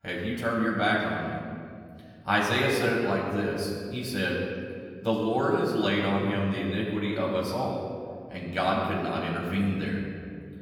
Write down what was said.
have you turned your back on me? Isaiah said it like this He said, The Lord has laid on him the iniquity of us all, and God could not intervene there.